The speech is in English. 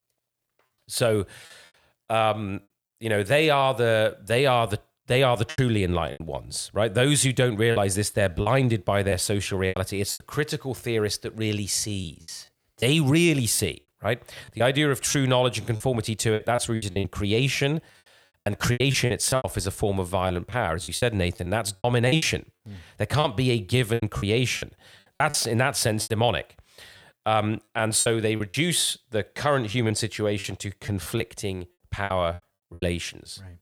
So, um, you know, they are the they are the they are the truly enlightened ones, right? Those who don't realize this, they're blinded by their social reality. It's the critical theorist that really sees." They really see, right? The idea of true knowledge and conformity to it, that's rooted in creation. And creation itself is a form of violent power. As you said, Nathan, that's domination. Mm. There can't be a given creation. That's, in that sense, demonic. Um, and so they reduce the current human situation to conflicting power relations.